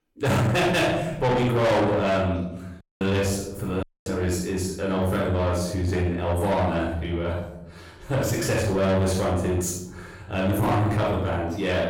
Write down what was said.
Bobby Grohl, um the list for the listener, is is an old friend of ours who's in Elvana who. Uh, a successful Elvis-fronted uh, Nirvana cover band. Yeah, he